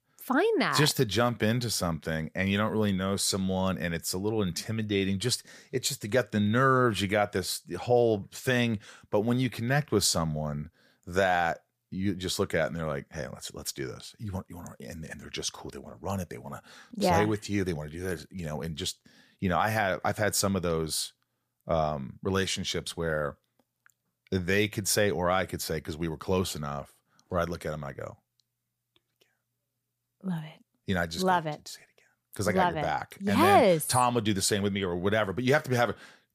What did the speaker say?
find that just to jump into something and you don't really know someone and it's a little intimidating just it's just to get the nerves you got this the whole thing but when you connect with someone that you just look at and they're like hey let's let's do this you want you want to, and, and they're just cool they want to run it they want to yeah. play with you they want to do this you know and just you know i had i've had some of those um relationships where they could say or i could say because we were close enough where i'd look at them i go Love it. You know, I just love it. Say it again. Because I love got your back. It. Yes. And then Tom would do the same with me or whatever. But you have to be having,